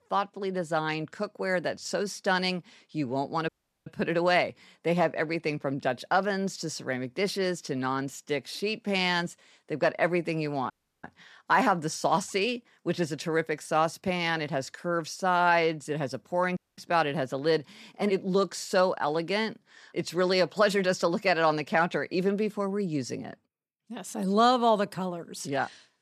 thoughtfully designed cookware that's so stunning, you won't want to put it away. They have everything from Dutch ovens to ceramic dishes to non stick sheet pans. They've got everything you want. I have the Saucy, which is a terrific saucepan. It has curved sides, it has a pouring spout, it has a lid, and it looks so elegant. It's really a pleasure just to look at it on the counter, even before we're using it. Yes, I love all the colors. Yeah.